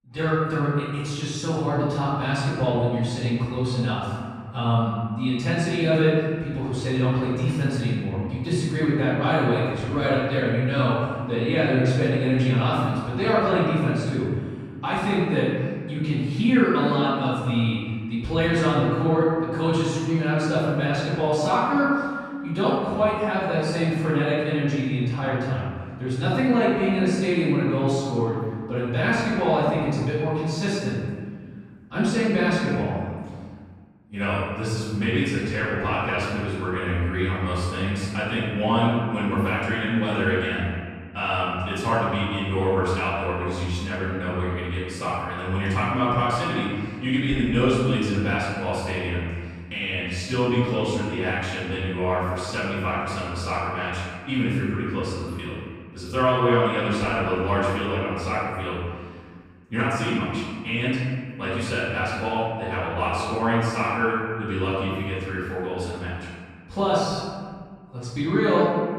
they're, they're, it's just so hard to top basketball when you're sitting close enough. Um, the intensity of it people who say they don't play defense anymore you disagree with that right away because you're right up there and you know that yeah they're expending energy on offense but they are playing defense too i think that you can hear a lot of the the players on the court the coaches screaming out stuff in basketball soccer you don't quite have that same frenetic energy the entire time there's nothing like being in a stadium when a goal is scored but in basketball i think it's a bit more consistent i'm saying basketball you know, this is maybe it's a terrible podcast because we're going to agree on most things. I think, one, when we're factoring in weather again, um, it's hard to beat indoor versus outdoor because you just never know what you're going to get with soccer. And then when you're talking about proximity, you could be in the nosebleeds in a basketball stadium and still be closer to the action than you are for 75% of a soccer match, even if you're pretty close to the field. Because if they're all the way on the other side of a large field, like on a soccer field, you're not seeing much. And like you said, basketball, they have a lot of scoring, soccer, you'll be lucky if you get 3 or 4 goals in a match. Plus, let's be real,